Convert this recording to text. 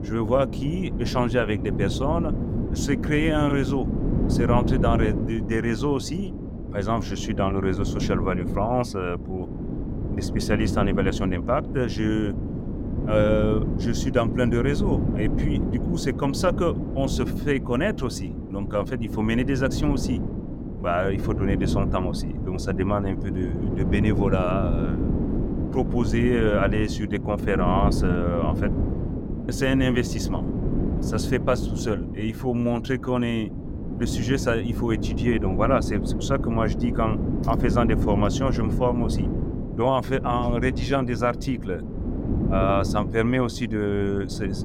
je vois qui échanger avec des personnes c'est créer un réseau c'est rentrer dans des réseaux aussi par exemple je suis dans le réseau social value France pour les spécialistes en évaluation d'impact je euh, je suis dans plein de réseaux et puis du coup c'est comme ça que on se fait connaître aussi donc en fait il faut mener des actions aussi bah il faut donner de son temps aussi donc ça demande un peu de, de bénévolat euh, Proposer euh, aller sur des conférences, euh, en fait, c'est un investissement. Ça se fait pas tout seul et il faut montrer qu'on est le sujet. Ça, il faut étudier. Donc voilà, c'est pour c'est ça que moi je dis qu'en en faisant des formations, je me forme aussi. Donc en fait, en rédigeant des articles, euh, ça me permet aussi de c'est,